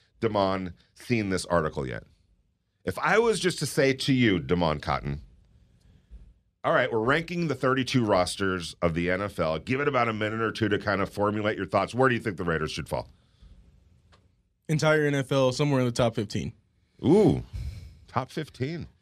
Damon, seen this article yet. If I was just to say to you, Damon Cotton, all right, we're ranking the 32 rosters of the NFL. Give it about a minute or two to kind of formulate your thoughts. Where do you think the Raiders should fall? Entire NFL, somewhere in the top 15. Ooh. Top fifteen.